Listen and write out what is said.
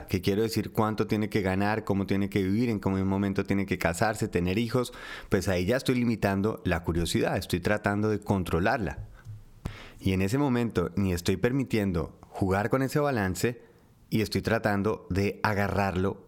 que quiero decir cuánto tiene que ganar, cómo tiene que vivir, en qué momento tiene que casarse, tener hijos, pues ahí ya estoy limitando la curiosidad, estoy tratando de controlarla. Y en ese momento ni estoy permitiendo jugar con ese balance y estoy tratando de agarrarlo